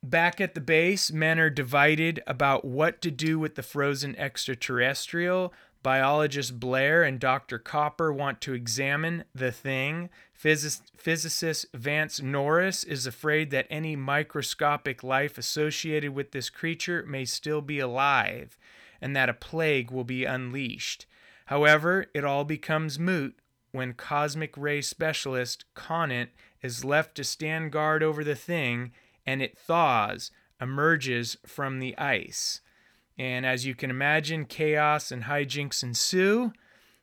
Back at the base, men are divided about what to do with the frozen extraterrestrial. Biologist Blair and Dr. Copper want to examine the thing. Physic- physicist Vance Norris is afraid that any microscopic life associated with this creature may still be alive and that a plague will be unleashed. However, it all becomes moot when cosmic ray specialist Conant is left to stand guard over the thing and it thaws, emerges from the ice and as you can imagine chaos and hijinks ensue